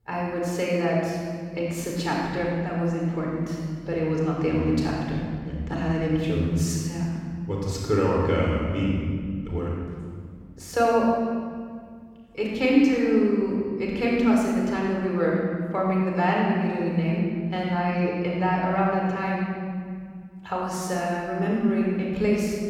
I would say that it's a chapter that was important, but it was not the only chapter yeah. that had an influence. Yeah. What does Kurawaka mean? The word. So, it came to it came to us in the time that we were forming the band. We needed a name, and I in that around that time, I was uh, remembering a place